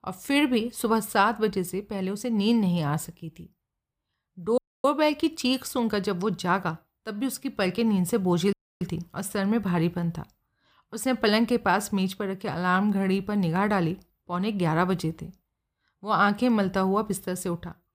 और फिर भी सुबह सात बजे से पहले उसे नींद नहीं आ सकी थी डोर की चीख सुनकर जब वो जागा तब भी उसकी पल नींद से बोझिल थी और सर में भारीपन था उसने पलंग के पास मेज पर रखे अलार्म घड़ी पर निगाह डाली पौने ग्यारह बजे थे वो आंखें मलता हुआ बिस्तर से उठा